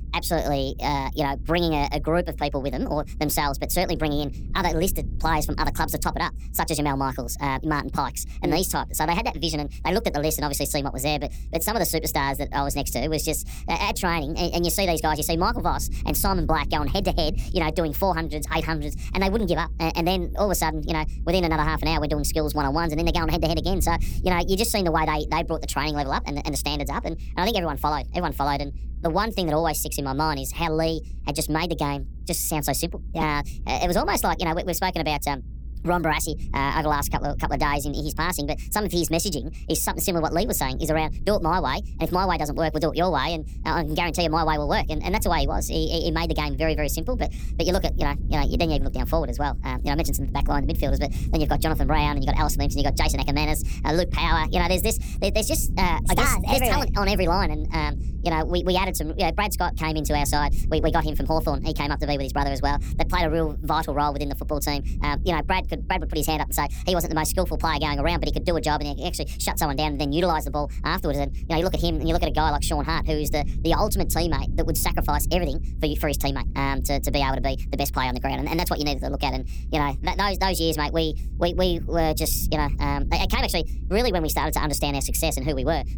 absolutely uh, you know bringing a, a group of people with them or themselves but certainly bringing in other listed Players from other clubs to top it up, such as Jamel Michaels, uh, Martin Pikes, and mm-hmm. these types. So they had that vision, and they looked at the list, and obviously seen what was there. But but some of the superstars that I was next to was just uh, at training, and, and you see these guys. You see Michael Voss and Simon Black going head to head. You know, doing four hundreds, eight hundreds, and they wouldn't give up. And, and then all of a sudden, you know, within another half an hour, we're doing skills one on ones, and then they're going head to head again. So you know, you just seen the way they. They brought the training level up and the, and the standards up. And, and I think everyone followed. Everyone followed. And the one thing that always sticks in my mind is how Lee had just made the game just sound so simple. Yeah. Uh, it was almost like, you know, we, we've spoken about. Um, Ron Barassi uh, over the last couple of couple of days in, in his passing, but some of his messaging is something similar. to What Lee was saying is around do it my way, and if my way doesn't work, we'll do it your way, and uh, I can guarantee you my way will work. And and that's the way he was. He he, he made the game very very simple, but. But you look at, you know, you know, you then you even look down forward as well. Um, you know, I mentioned some of the back line, the midfielders, but then you've got Jonathan Brown and you've got Alice and you've got Jason Ackermanis, uh, Luke Power. You know, there's this, there, there's just, uh, Stars I guess, there's everywhere. talent on every line. And, um, you know we, we added some you know Brad Scott came into our side we, we got him from Hawthorne he came up to be with his brother as well They played a real vital role within the football team um you know Brad could Brad would put his hand up and say he wasn't the most skillful player going around but he could do a job and he could actually shut someone down and then utilize the ball afterwards and you know you look at him and you look at a guy like Sean Hart who's the the ultimate teammate that would sacrifice everything for you, for his teammate um to to be able to be the best player the ground, and, and that's what you needed to look at, and you know that those those years, mate, we we we were just, you know, um, it came actually really when we started to understand our success and who we were it